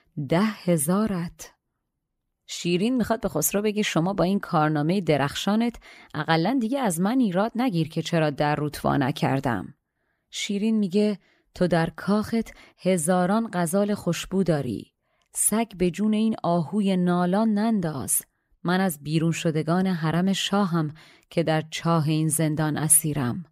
ده هزارت شیرین میخواد به خسرو بگی شما با این کارنامه درخشانت اقلا دیگه از من ایراد نگیر که چرا در روتوانه نکردم شیرین میگه تو در کاخت هزاران غزال خوشبو داری سگ بجون این آهوی نالان ننداز من از بیرون شدگان حرم شاهم که در چاه این زندان اسیرم